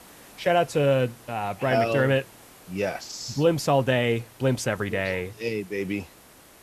shout out to uh, brian Hell mcdermott yes blimps all day blimps every day hey baby